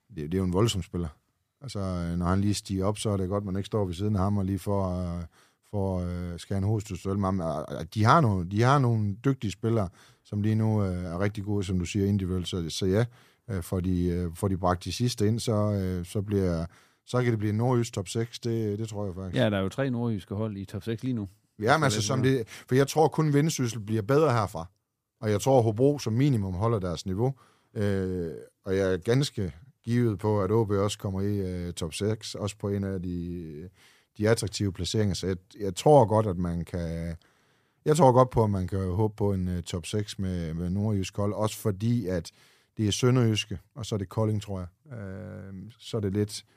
det, det er jo en voldsom spiller Altså, når han lige stiger op, så er det godt, at man ikke står ved siden af ham og lige får uh, for, uh, skal have en hos til uh, De, har nogle, de har nogle dygtige spillere, som lige nu uh, er rigtig gode, som du siger, individuelt. Så, så, ja, får uh, for de, uh, de bragt de sidste ind, så, uh, så, bliver, så kan det blive en nordjysk top 6. Det, uh, det, tror jeg faktisk. Ja, der er jo tre nordjyske hold i top 6 lige nu. Ja, men altså, som det, for jeg tror kun vendsyssel bliver bedre herfra. Og jeg tror, Hobro som minimum holder deres niveau. Uh, og jeg er ganske, givet på, at AB også kommer i uh, top 6, også på en af de, de attraktive placeringer. Så jeg, jeg tror godt, at man kan... Jeg tror godt på, at man kan håbe på en uh, top 6 med, med Nordjysk Kold, også fordi, at det er Sønderjyske, og så er det Kolding, tror jeg. Uh, så er det lidt